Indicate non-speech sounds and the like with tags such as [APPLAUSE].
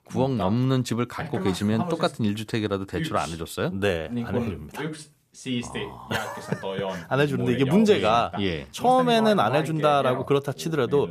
9억 넘는 집을 갖고 계시면 똑같은 1주택이라도 대출을 안 해줬어요? 네, 안 해줍니다. 아... [LAUGHS] 안 해주는데 이게 문제가 예, 예. 처음에는 안 해준다라고 그렇다 치더라도